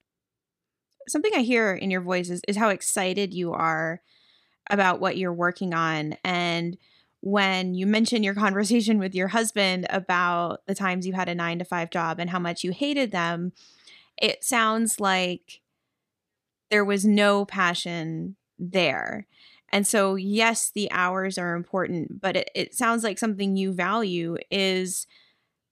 Something I hear in your voice is, is how excited you are about what you're working on. And when you mention your conversation with your husband about the times you had a nine to five job and how much you hated them, it sounds like there was no passion there. And so, yes, the hours are important, but it, it sounds like something you value is